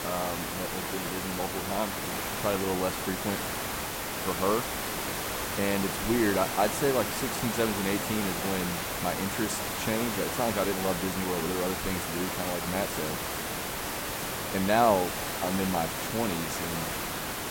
um, ha, has been to Disney multiple times. It was probably a little less frequent for her. And it's weird. I, I'd say like 16, 17, 18 is when my interest changed. It's not like I didn't love Disney World, but there were other things to do, kind of like Matt said. And now I'm in my 20s and